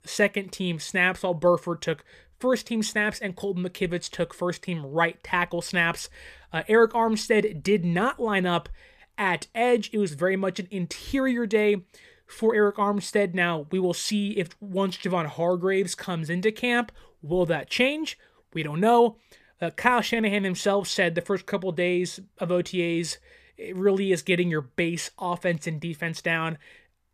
second team snaps. All Burford took first team snaps and Colton McKivitz took first team right tackle snaps. Uh, Eric Armstead did not line up at edge. It was very much an interior day for Eric Armstead. Now we will see if once Javon Hargraves comes into camp, will that change? We don't know. Uh, Kyle Shanahan himself said the first couple days of OTAs it really is getting your base offense and defense down.